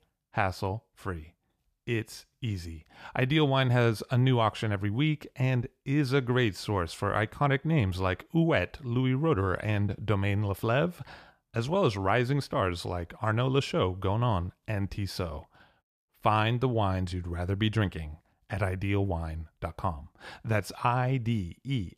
hassle free. It's easy. Ideal Wine has a new auction every week and is a great source for iconic names like Ouette, Louis Roder, and Domaine Lefleve, as well as rising stars like Arnaud Lachaud, Gonon, and Tissot. Find the wines you'd rather be drinking at idealwine.com. That's I D E